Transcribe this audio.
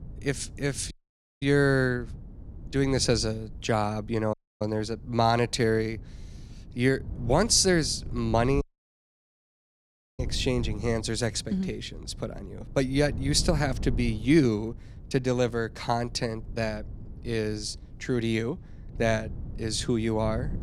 if if you're doing this as a job you know and there's a monetary you're once there's money exchanging hands there's expectations mm-hmm. put on you but yet you still have to be you to deliver content that is true to you that is who you are